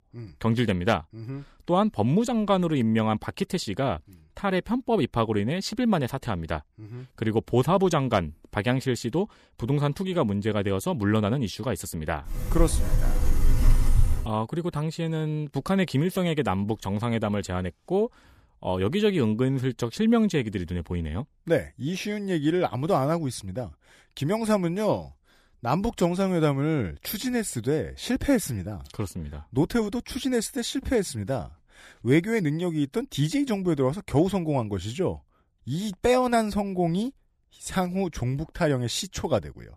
음. 경질됩니다. 음흠. 또한 법무장관으로 임명한 박희태 씨가 탈의 편법 입학으로 인해 10일 만에 사퇴합니다. 음흠. 그리고 보사부 장관 박양실 씨도 부동산 투기가 문제가 되어서 물러나는 이슈가 있었습니다. 그렇습니다. 어, 그리고 당시에는 북한의 김일성에게 남북 정상회담을 제안했고 어, 여기저기 은근슬쩍 실명제 얘기들이 눈에 보이네요. 네. 이 쉬운 얘기를 아무도 안 하고 있습니다. 김영삼은요? 남북 정상회담을 추진했을 때 실패했습니다. 그렇습니다. 노태우도 추진했을 때 실패했습니다. 외교의 능력이 있던 d j 정부에 들어와서 겨우 성공한 것이죠. 이 빼어난 성공이 상후 종북 타형의 시초가 되고요.